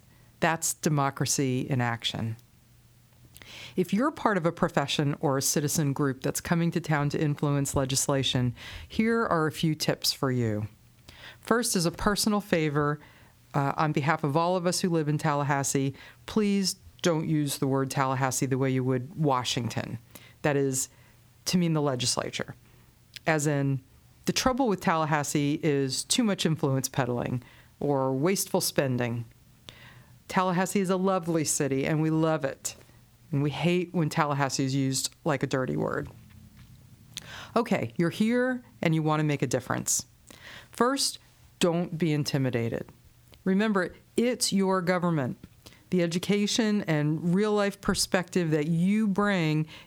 That's democracy in action. If you're part of a profession or a citizen group that's coming to town to influence legislation, here are a few tips for you. First, as a personal favor, uh, on behalf of all of us who live in Tallahassee, please don't use the word Tallahassee the way you would Washington. That is, to mean the legislature. As in, the trouble with Tallahassee is too much influence peddling or wasteful spending. Tallahassee is a lovely city and we love it. And we hate when Tallahassee is used like a dirty word. Okay, you're here and you want to make a difference. First, don't be intimidated. Remember, it's your government. The education and real life perspective that you bring